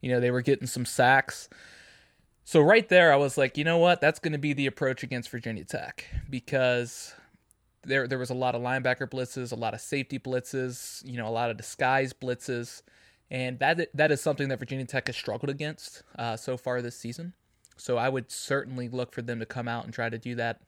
you know. They were getting some sacks. So right there, I was like, you know what? That's going to be the approach against Virginia Tech because there there was a lot of linebacker blitzes, a lot of safety blitzes, you know, a lot of disguise blitzes, and that that is something that Virginia Tech has struggled against uh, so far this season. So I would certainly look for them to come out and try to do that.